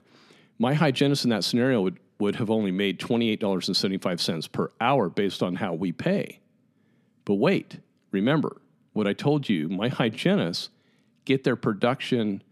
my hygienist in that scenario would, would have only made $28.75 per hour based on how we pay but wait remember what i told you my hygienists get their production